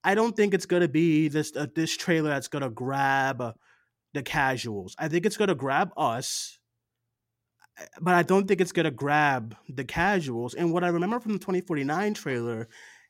I don't think it's gonna be this uh, this trailer that's gonna grab. Uh, the casuals. I think it's going to grab us, but I don't think it's going to grab the casuals. And what I remember from the twenty forty nine trailer